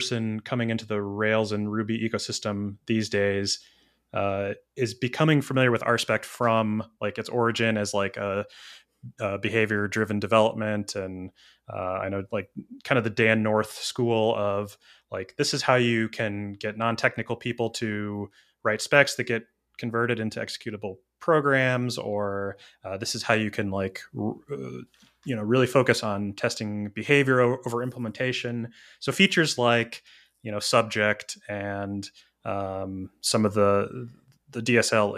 coming into the rails and ruby ecosystem these days uh, is becoming familiar with rspec from like its origin as like a, a behavior driven development and uh, i know like kind of the dan north school of like this is how you can get non-technical people to write specs that get converted into executable programs or uh, this is how you can like r- uh, you know really focus on testing behavior over implementation so features like you know subject and um, some of the the dsl